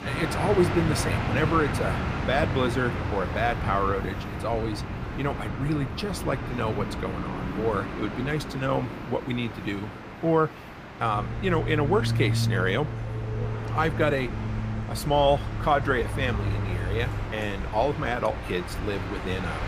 it's always been the same. Whenever it's a, a bad blizzard or a bad power outage, it's always, you know, I'd really just like to know what's going on, or it would be nice to know what we need to do, or, um, you know, in a worst case scenario, I've got a a small cadre of family in the area, and all of my adult kids live within a